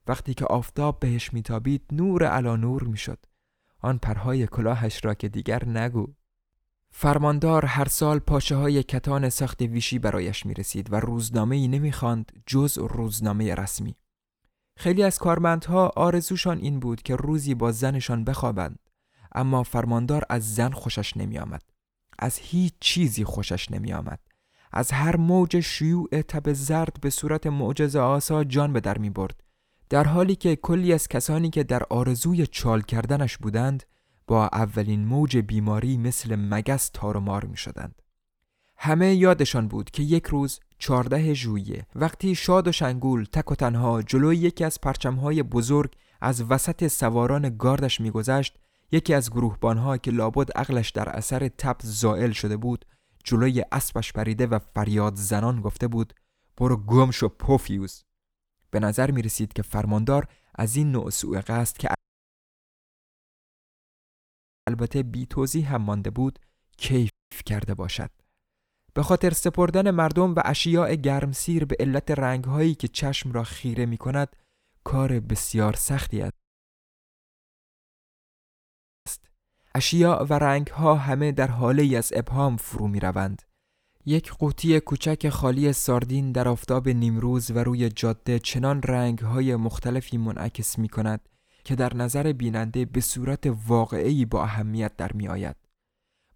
وقتی که آفتاب بهش می تابید، نور علا نور می شد. آن پرهای کلاهش را که دیگر نگو. فرماندار هر سال پاشه های کتان سخت ویشی برایش می رسید و روزنامه ای نمی خاند جز روزنامه رسمی. خیلی از کارمندها آرزوشان این بود که روزی با زنشان بخوابند اما فرماندار از زن خوشش نمی آمد. از هیچ چیزی خوشش نمی آمد. از هر موج شیوع تب زرد به صورت معجز آسا جان به در می برد. در حالی که کلی از کسانی که در آرزوی چال کردنش بودند با اولین موج بیماری مثل مگس تارمار می شدند. همه یادشان بود که یک روز چارده جویه وقتی شاد و شنگول تک و تنها جلوی یکی از پرچمهای بزرگ از وسط سواران گاردش میگذشت یکی از گروهبانها که لابد عقلش در اثر تب زائل شده بود جلوی اسبش پریده و فریاد زنان گفته بود برو گمش و پوفیوز به نظر می رسید که فرماندار از این نوع سوئقه است که البته بی توضیح هم مانده بود کیف کرده باشد به خاطر سپردن مردم و اشیاء گرم سیر به علت رنگهایی که چشم را خیره می کند کار بسیار سختی است. اشیاء و رنگها همه در حاله از ابهام فرو می روند. یک قوطی کوچک خالی ساردین در آفتاب نیمروز و روی جاده چنان رنگهای مختلفی منعکس می کند که در نظر بیننده به صورت واقعی با اهمیت در میآید.